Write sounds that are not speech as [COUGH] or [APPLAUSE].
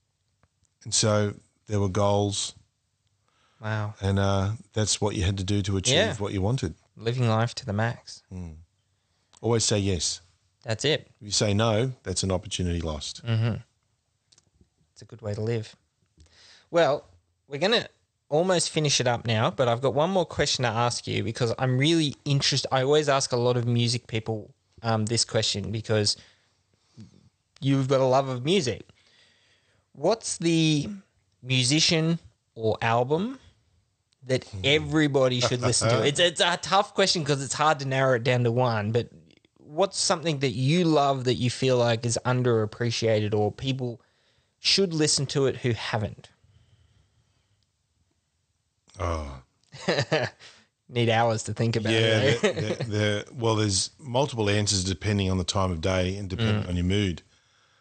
and so there were goals. Wow. And uh, that's what you had to do to achieve yeah. what you wanted. Living life to the max. Mm. Always say yes. That's it. If you say no, that's an opportunity lost. Mm-hmm. It's a good way to live. Well, we're going to almost finish it up now, but I've got one more question to ask you because I'm really interested. I always ask a lot of music people um, this question because you've got a love of music. What's the musician or album that mm-hmm. everybody should [LAUGHS] listen to? It's, it's a tough question because it's hard to narrow it down to one, but. What's something that you love that you feel like is underappreciated or people should listen to it who haven't? Oh. [LAUGHS] Need hours to think about yeah, it. There. They're, they're, [LAUGHS] they're, well, there's multiple answers depending on the time of day and depending mm. on your mood.